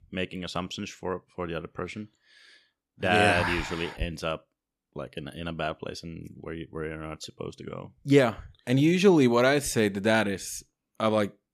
making assumptions for, for the other person, that yeah. usually ends up like in a, in a bad place and where you, where you're not supposed to go. Yeah, and usually what I say to that is, "I'm like,